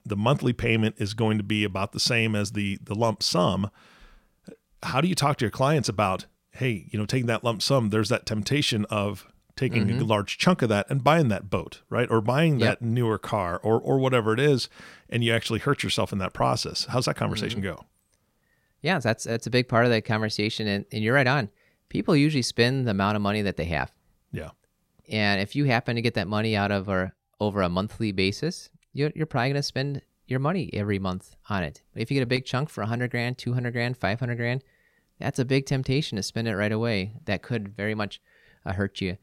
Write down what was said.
the monthly payment is going to be about the same as the, the lump sum how do you talk to your clients about hey you know taking that lump sum there's that temptation of Taking mm-hmm. a large chunk of that and buying that boat, right? Or buying yep. that newer car or, or whatever it is, and you actually hurt yourself in that process. How's that conversation mm-hmm. go? Yeah, that's, that's a big part of that conversation. And, and you're right on. People usually spend the amount of money that they have. Yeah. And if you happen to get that money out of or over a monthly basis, you're, you're probably going to spend your money every month on it. But If you get a big chunk for 100 grand, 200 grand, 500 grand, that's a big temptation to spend it right away. That could very much uh, hurt you.